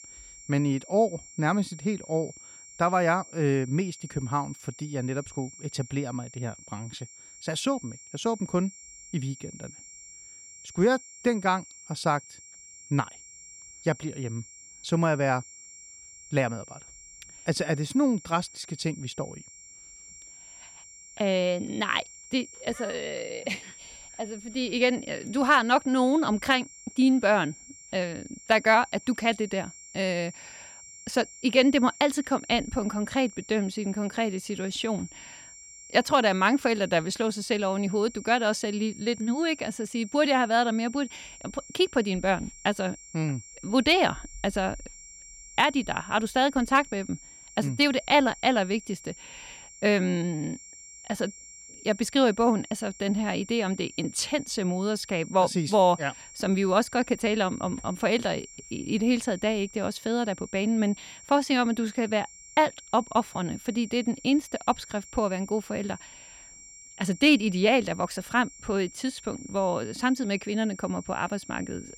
Men i et år, nærmest et helt år, der var jeg øh, mest i København, fordi jeg netop skulle etablere mig i det her branche. Så jeg så dem ikke. Jeg så dem kun i weekenderne. Skulle jeg dengang have sagt, nej, jeg bliver hjemme, så må jeg være læremadarbejder. Altså, er det sådan nogle drastiske ting, vi står i? Øh, nej. Det, altså, øh, altså, fordi igen, du har nok nogen omkring dine børn, øh, der gør, at du kan det der. Øh, så igen, det må altid komme an på en konkret bedømmelse i en konkrete situation. Jeg tror, der er mange forældre, der vil slå sig selv over i hovedet. Du gør det også selv lige, lidt nu, ikke? Altså sige, burde jeg have været der mere? Burde... Kig på dine børn. Altså, mm. Vurder. Altså, er de der? Har du stadig kontakt med dem? Altså, mm. Det er jo det aller, aller vigtigste. Øh, Altså, jeg beskriver i bogen altså den her idé om det intense moderskab, hvor, hvor, ja. som vi jo også godt kan tale om, om, om forældre i, i det hele taget i dag. Ikke? Det er også fædre, der er på banen. Men for at se om, at du skal være alt opoffrende, fordi det er den eneste opskrift på at være en god forælder. Altså det er et ideal, der vokser frem på et tidspunkt, hvor samtidig med, at kvinderne kommer på arbejdsmarkedet.